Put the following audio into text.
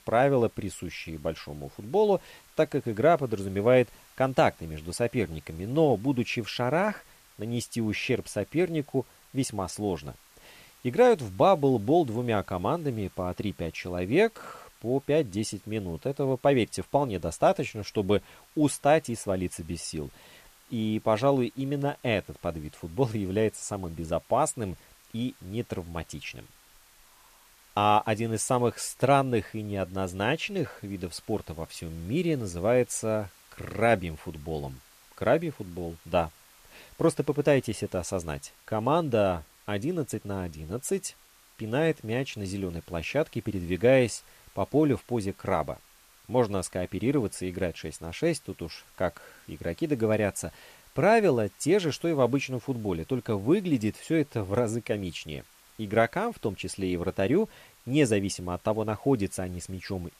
правила, присущие большому футболу, так как игра подразумевает контакты между соперниками, но будучи в шарах, нанести ущерб сопернику весьма сложно. Играют в бабл двумя командами по 3-5 человек по 5-10 минут. Этого, поверьте, вполне достаточно, чтобы устать и свалиться без сил. И, пожалуй, именно этот подвид футбола является самым безопасным и нетравматичным. А один из самых странных и неоднозначных видов спорта во всем мире называется крабьим футболом. Крабий футбол, да. Просто попытайтесь это осознать. Команда. 11 на 11, пинает мяч на зеленой площадке, передвигаясь по полю в позе краба. Можно скооперироваться и играть 6 на 6, тут уж как игроки договорятся. Правила те же, что и в обычном футболе, только выглядит все это в разы комичнее. Игрокам, в том числе и вратарю, независимо от того, находятся они с мячом